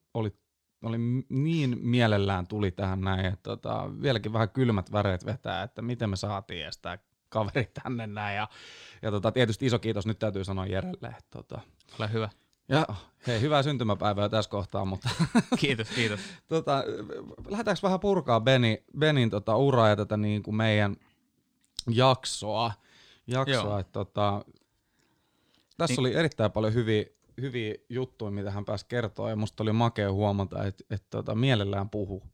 oli, oli niin mielellään tuli tähän näin, että tota, vieläkin vähän kylmät väreet vetää, että miten me saatiin estää kaveri tänne näin. Ja, ja, tietysti iso kiitos nyt täytyy sanoa Jerelle. Että... Ole hyvä. Ja, hei, hyvää syntymäpäivää tässä kohtaa. Mutta kiitos, kiitos. tota, lähdetäänkö vähän purkaa Beni, Benin tota uraa ja tätä niin kuin meidän jaksoa. jaksoa. Tota, tässä Ni- oli erittäin paljon hyviä, hyviä. juttuja, mitä hän pääsi kertoa, ja musta oli makea huomata, että, et tota, mielellään puhu,